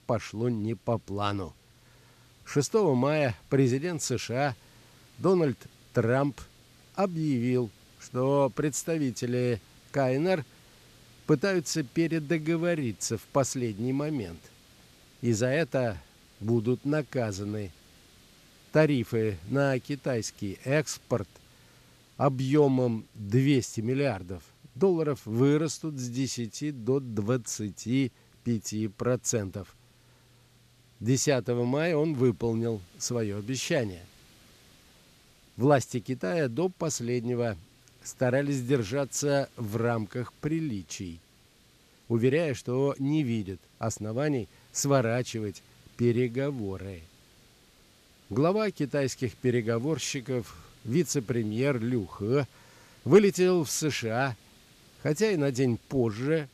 пошло не по плану. 6 мая президент США Дональд Трамп объявил, что представители КНР пытаются передоговориться в последний момент. И за это будут наказаны тарифы на китайский экспорт объемом 200 миллиардов долларов вырастут с 10 до 25%. 10 мая он выполнил свое обещание. Власти Китая до последнего старались держаться в рамках приличий, уверяя, что не видят оснований сворачивать переговоры. Глава китайских переговорщиков, вице-премьер Люха, вылетел в США Хотя и на день позже,